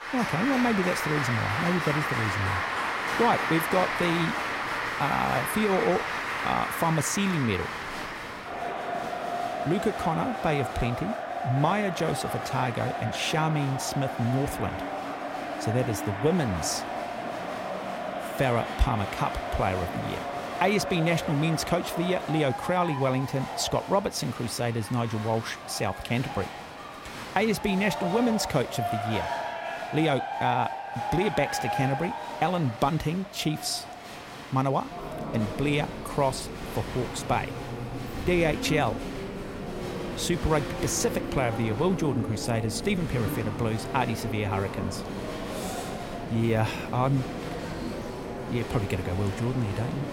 Okay. Now maybe that's the reason why. Maybe that is the reason why. Right, we've got the uh, Fio O'Famasili uh, Medal. Luca Connor, Bay of Plenty. Maya Joseph Otago and Charmaine Smith Northland. So that is the women's Farrah Palmer Cup Player of the Year. ASB National Men's Coach of the Year, Leo Crowley Wellington. Scott Robertson Crusaders, Nigel Walsh, South Canterbury. ASB National Women's Coach of the Year, Leo uh, Blair Baxter Canterbury. Alan Bunting, Chiefs. Manawa and Blair Cross for Hawke's Bay. DHL, Super Rugby Pacific Player of the Year, Will Jordan Crusaders, Stephen Perifeta Blues, Artie Sevier Hurricanes. Yeah, I'm Yeah, probably gotta go Will Jordan there, don't you?